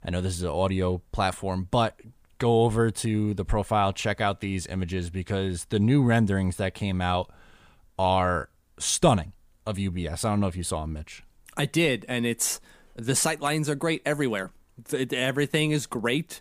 I know this is an audio platform, but go over to the profile, check out these images because the new renderings that came out." are stunning of UBS I don't know if you saw them Mitch I did and it's the sight lines are great everywhere everything is great